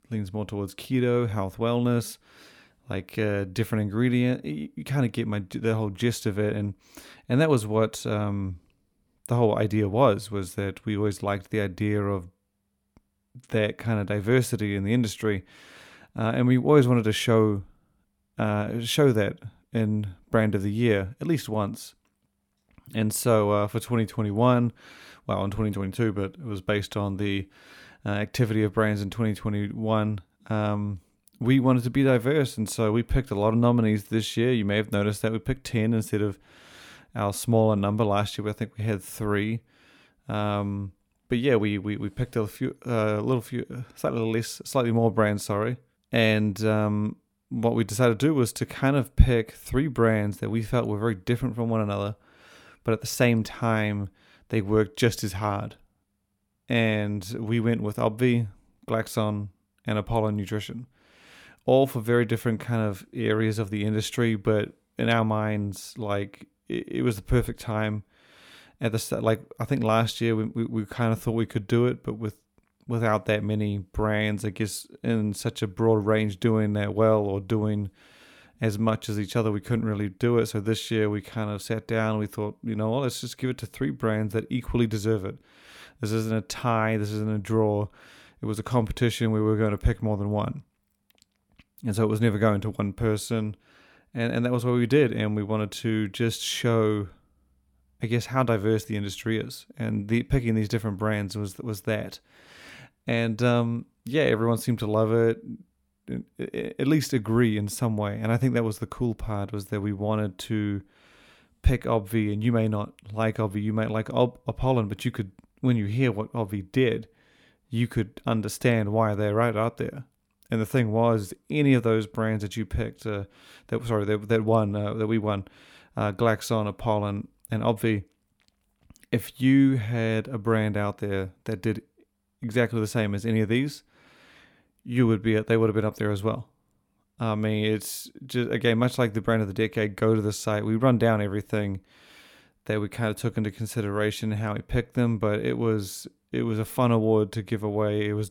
leans more towards keto, health, wellness, like a uh, different ingredient. you kind of get my the whole gist of it. and, and that was what. Um, the whole idea was was that we always liked the idea of that kind of diversity in the industry uh, and we always wanted to show uh show that in brand of the year at least once and so uh for 2021 well in 2022 but it was based on the uh, activity of brands in 2021 um we wanted to be diverse and so we picked a lot of nominees this year you may have noticed that we picked 10 instead of our smaller number last year, I think we had three. Um, but yeah, we, we, we picked a few, uh, little few, slightly less, slightly more brands, sorry. And um, what we decided to do was to kind of pick three brands that we felt were very different from one another, but at the same time, they worked just as hard. And we went with Obvi, Glaxon, and Apollo Nutrition, all for very different kind of areas of the industry, but in our minds, like, it was the perfect time at the start, like I think last year we, we, we kind of thought we could do it, but with without that many brands, I guess in such a broad range doing that well or doing as much as each other, we couldn't really do it. So this year we kind of sat down and we thought, you know what, well, let's just give it to three brands that equally deserve it. This isn't a tie, this isn't a draw. It was a competition. Where we were going to pick more than one. And so it was never going to one person. And, and that was what we did, and we wanted to just show, I guess, how diverse the industry is, and the picking these different brands was was that, and um, yeah, everyone seemed to love it, at least agree in some way, and I think that was the cool part was that we wanted to pick Obvi. and you may not like Obvi, you may like Ob- Apollon, but you could when you hear what Obvi did, you could understand why they're right out there. And the thing was, any of those brands that you picked, uh, that sorry, that, that won, uh, that we won, uh, Glaxon, Apollon, and Obvi. If you had a brand out there that did exactly the same as any of these, you would be. They would have been up there as well. I mean, it's just again, much like the brand of the decade. Go to the site. We run down everything that we kind of took into consideration how we picked them, but it was. It was a fun award to give away. It was